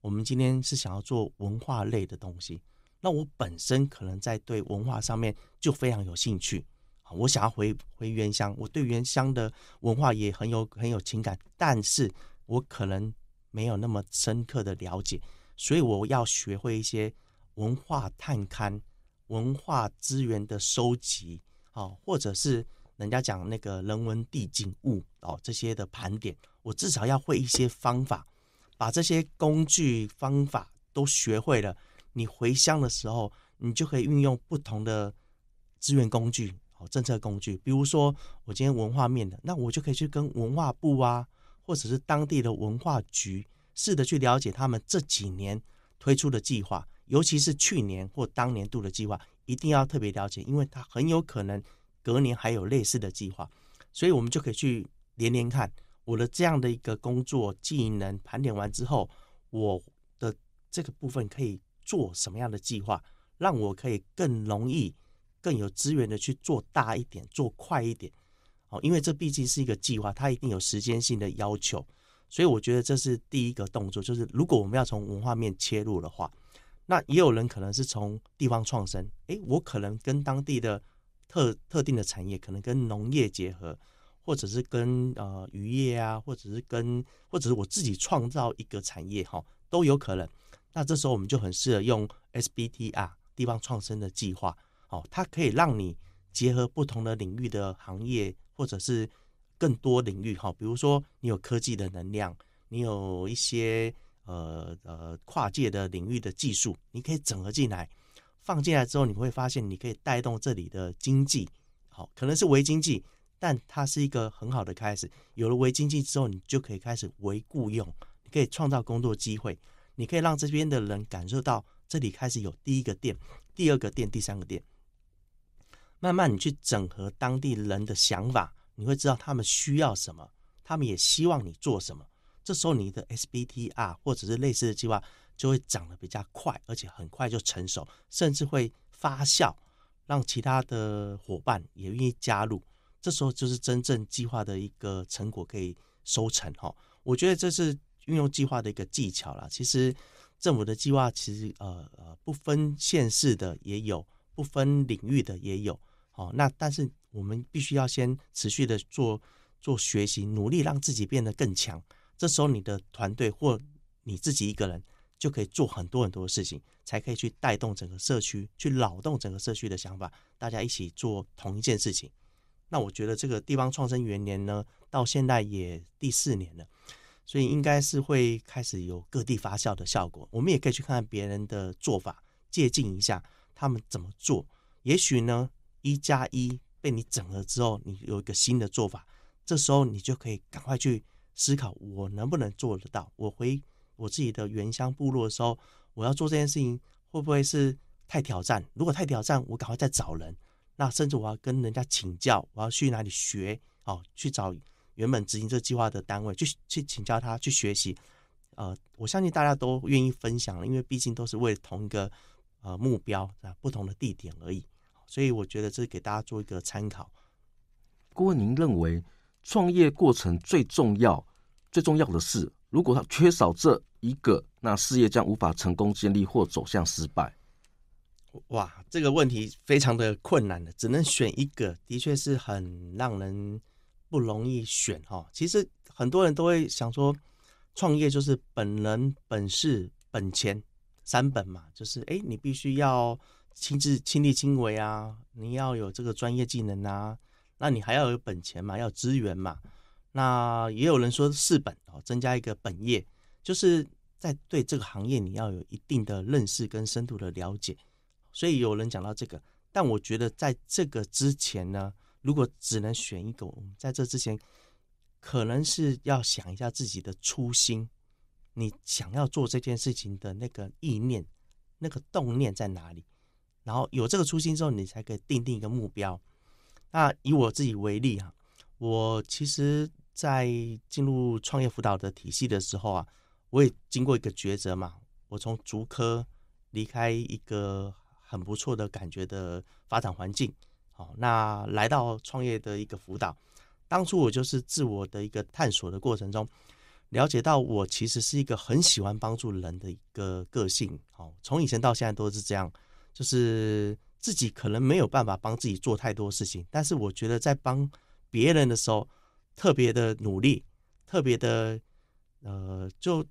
我们今天是想要做文化类的东西，那我本身可能在对文化上面就非常有兴趣啊，我想要回回原乡，我对原乡的文化也很有很有情感，但是我可能没有那么深刻的了解。所以我要学会一些文化探勘、文化资源的收集，哦，或者是人家讲那个人文地景物，哦，这些的盘点，我至少要会一些方法，把这些工具方法都学会了，你回乡的时候，你就可以运用不同的资源工具，哦，政策工具，比如说我今天文化面的，那我就可以去跟文化部啊，或者是当地的文化局。试着去了解他们这几年推出的计划，尤其是去年或当年度的计划，一定要特别了解，因为他很有可能隔年还有类似的计划，所以我们就可以去连连看。我的这样的一个工作技能盘点完之后，我的这个部分可以做什么样的计划，让我可以更容易、更有资源的去做大一点、做快一点。哦，因为这毕竟是一个计划，它一定有时间性的要求。所以我觉得这是第一个动作，就是如果我们要从文化面切入的话，那也有人可能是从地方创生，诶，我可能跟当地的特特定的产业，可能跟农业结合，或者是跟呃渔业啊，或者是跟，或者是我自己创造一个产业哈、哦，都有可能。那这时候我们就很适合用 SBTR 地方创生的计划，哦，它可以让你结合不同的领域的行业，或者是。更多领域哈，比如说你有科技的能量，你有一些呃呃跨界的领域的技术，你可以整合进来，放进来之后，你会发现你可以带动这里的经济，好，可能是微经济，但它是一个很好的开始。有了微经济之后，你就可以开始微雇佣，你可以创造工作机会，你可以让这边的人感受到这里开始有第一个店、第二个店、第三个店，慢慢你去整合当地人的想法。你会知道他们需要什么，他们也希望你做什么。这时候你的 SBR t 或者是类似的计划就会长得比较快，而且很快就成熟，甚至会发酵，让其他的伙伴也愿意加入。这时候就是真正计划的一个成果可以收成哦。我觉得这是运用计划的一个技巧了。其实政府的计划其实呃呃不分县市的也有，不分领域的也有哦。那但是。我们必须要先持续的做做学习，努力让自己变得更强。这时候，你的团队或你自己一个人就可以做很多很多的事情，才可以去带动整个社区，去劳动整个社区的想法，大家一起做同一件事情。那我觉得这个地方创生元年呢，到现在也第四年了，所以应该是会开始有各地发酵的效果。我们也可以去看看别人的做法，借鉴一下他们怎么做。也许呢，一加一。被你整合之后，你有一个新的做法，这时候你就可以赶快去思考，我能不能做得到？我回我自己的原乡部落的时候，我要做这件事情会不会是太挑战？如果太挑战，我赶快再找人，那甚至我要跟人家请教，我要去哪里学？哦，去找原本执行这计划的单位去去请教他去学习。呃，我相信大家都愿意分享，因为毕竟都是为了同一个呃目标，啊，不同的地点而已。所以我觉得这是给大家做一个参考。郭宁认为，创业过程最重要、最重要的是，如果他缺少这一个，那事业将无法成功建立或走向失败。哇，这个问题非常的困难的，只能选一个，的确是很让人不容易选哈、哦。其实很多人都会想说，创业就是本人本事本钱三本嘛，就是哎，你必须要。亲自亲力亲为啊！你要有这个专业技能啊，那你还要有本钱嘛，要资源嘛。那也有人说是本哦，增加一个本业，就是在对这个行业你要有一定的认识跟深度的了解。所以有人讲到这个，但我觉得在这个之前呢，如果只能选一个，我们在这之前，可能是要想一下自己的初心，你想要做这件事情的那个意念、那个动念在哪里。然后有这个初心之后，你才可以定定一个目标。那以我自己为例哈、啊，我其实在进入创业辅导的体系的时候啊，我也经过一个抉择嘛。我从竹科离开一个很不错的感觉的发展环境，好、哦，那来到创业的一个辅导。当初我就是自我的一个探索的过程中，了解到我其实是一个很喜欢帮助人的一个个性，哦，从以前到现在都是这样。就是自己可能没有办法帮自己做太多事情，但是我觉得在帮别人的时候，特别的努力，特别的，呃，就